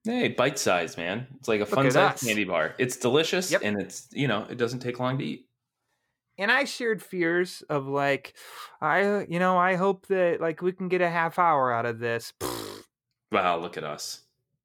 Hey, bite size, man! It's like a look fun size candy bar. It's delicious, yep. and it's you know, it doesn't take long to eat. And I shared fears of like, I you know, I hope that like we can get a half hour out of this. Wow, look at us!